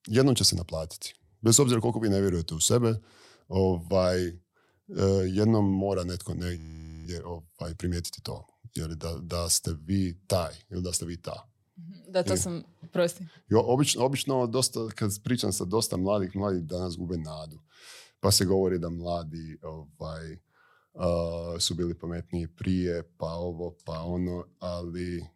jednom će se naplatiti. Bez obzira koliko vi ne vjerujete u sebe, ovaj, uh, jednom mora netko negdje ovaj, primijetiti to. Jer da, da ste vi taj ili da ste vi ta. Da, to I. sam, prosti. obično, obično dosta, kad pričam sa dosta mladih, mladih danas gube nadu. Pa se govori da mladi ovaj, Uh, su bili pametniji prije pa ovo pa ono ali